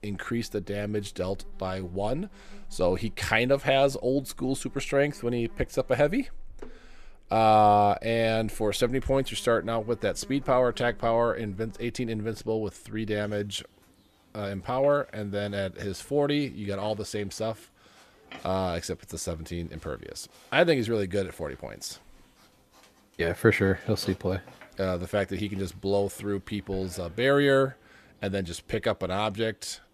Increase the damage dealt by one. So he kind of has old school super strength when he picks up a heavy. Uh, and for seventy points, you're starting out with that speed power, attack power, inv- 18 invincible with three damage. Uh, in power and then at his 40 you got all the same stuff uh except it's a 17 impervious i think he's really good at 40 points yeah for sure he'll see play uh the fact that he can just blow through people's uh barrier and then just pick up an object